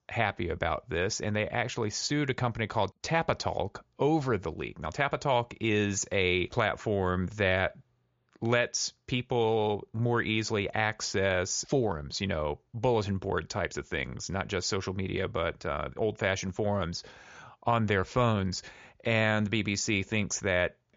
happy about this, and they actually sued a company called Tapatalk over the leak. Now, Tapatalk is a platform that let people more easily access forums, you know, bulletin board types of things, not just social media, but uh, old fashioned forums on their phones. And the BBC thinks that